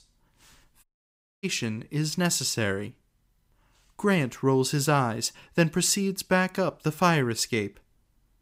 Verification is necessary. Grant rolls his eyes, then proceeds back up the fire escape.